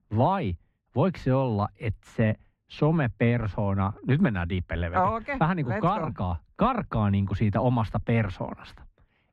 Vai voiko se olla, että se some-persona, nyt mennään deep leveliin, oh, okay. vähän niin kuin Let's go. karkaa, karkaa niin kuin siitä omasta persoonasta.